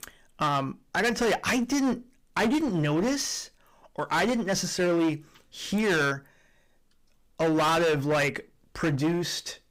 um, i gotta tell you i didn't i didn't notice or i didn't necessarily hear a lot of like produced